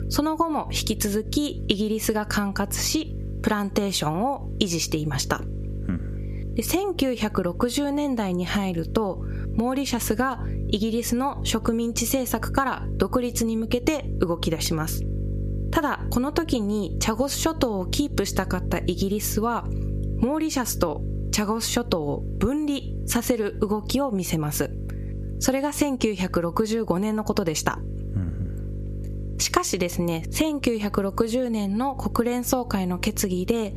その後も引き続きイギリスが管轄しプランテーションを維持していました。で1960年代に入ると、モーリシャスがイギリスの植民地政策から独立に向けて動き出します。ただ、この時にチャゴス諸島をキープしたかったイギリスは、モーリシャスとチャゴス諸島を分離させる動きを見せます。それが1965年のことでした。うん、しかしですね、1960年の国連総会の決議で、